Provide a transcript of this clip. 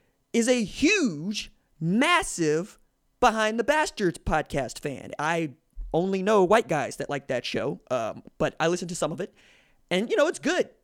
is a huge massive behind the bastards podcast fan i only know white guys that like that show um, but i listen to some of it and you know it's good